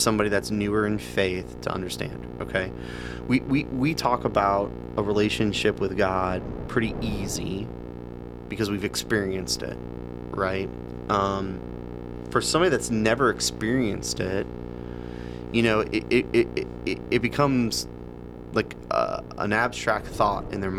somebody that's newer in faith to understand. Okay, we we, we talk about a relationship with God pretty easy because we've experienced it. Right, um, for somebody that's never experienced it, you know, it it it, it, it becomes like uh, an abstract thought in their